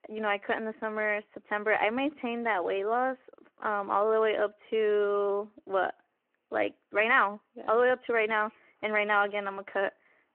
you know, I cut in the summer September. I maintain that weight loss, um, all the way up to what, like right now, yeah. all the way up to right now. And right now again, I'm gonna cut.